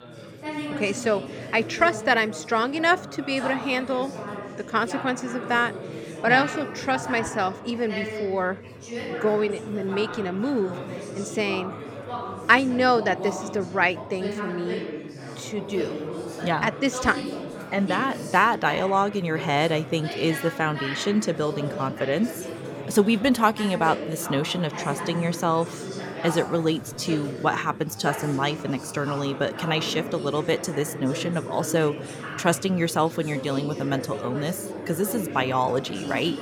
Okay, so I trust that I'm strong enough to be able to handle the consequences of that, but yeah. I also trust myself even before going and making a move and saying I know that this is the right thing for me to do. Yeah. At this time. And that that dialogue in your head I think is the foundation to building confidence. So we've been talking about this notion of trusting yourself as it relates to what happens to us in life and externally. But can I shift a little bit to this notion of also trusting yourself when you're dealing with a mental illness? Because this is biology, right?